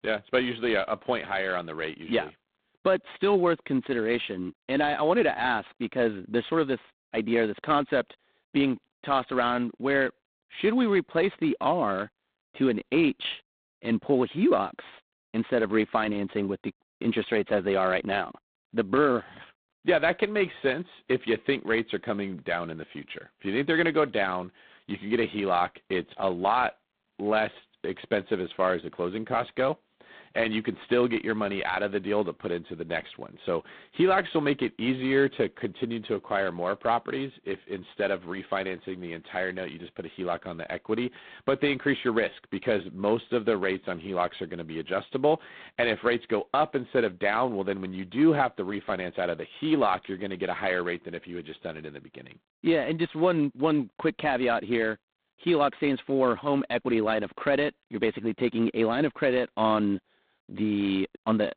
yeah it's about usually a, a point higher on the rate usually yeah. But still worth consideration. And I, I wanted to ask because there's sort of this idea, or this concept being tossed around where should we replace the R to an H and pull HELOCs instead of refinancing with the interest rates as they are right now? The brr. Yeah, that can make sense if you think rates are coming down in the future. If you think they're going to go down, you can get a HELOC. It's a lot less expensive as far as the closing costs go. And you can still get your money out of the deal to put into the next one. So HELOCs will make it easier to continue to acquire more properties if instead of refinancing the entire note, you just put a HELOC on the equity. But they increase your risk because most of the rates on HELOCs are going to be adjustable. And if rates go up instead of down, well then when you do have to refinance out of the HELOC, you're going to get a higher rate than if you had just done it in the beginning. Yeah. And just one, one quick caveat here. HELOC stands for home equity line of credit. You're basically taking a line of credit on the on the